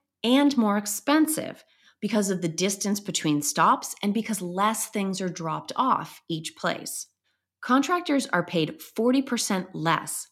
and more expensive because of the distance between stops and because less things are dropped off each place. Contractors are paid 40% less